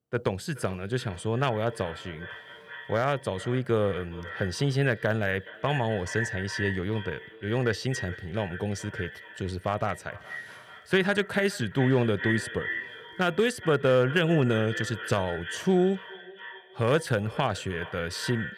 的董事长呢就想说，那我要找寻。我要找出一个嗯很新鲜的肝来帮忙我生产一些有用的有用的新产品，让我们公司可以就是发大财。所以他就开始雇用了 d u i s b e r 那 d u i s b e r 的任务呢，就是找出合成化学的新